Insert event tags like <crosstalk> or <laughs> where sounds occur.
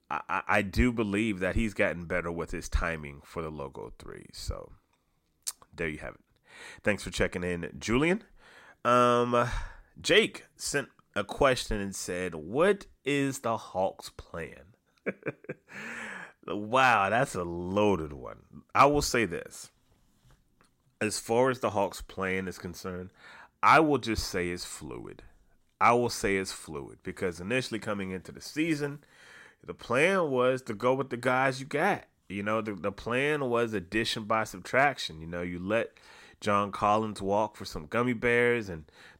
I, I do believe that he's gotten better with his timing for the logo three. So there you have it. Thanks for checking in, Julian. Um, Jake sent a question and said, What is the Hawks plan? <laughs> wow that's a loaded one i will say this as far as the hawk's plan is concerned i will just say it's fluid i will say it's fluid because initially coming into the season the plan was to go with the guys you got you know the, the plan was addition by subtraction you know you let john collins walk for some gummy bears and